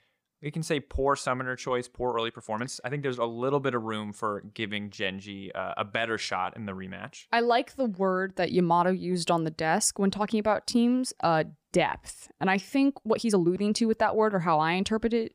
we can say poor summoner choice, poor early performance, I think there's a little bit of room for giving Genji uh, a better shot in the rematch. I like the word that Yamato used on the desk when talking about teams, uh, depth. And I think what he's alluding to with that word or how I interpret it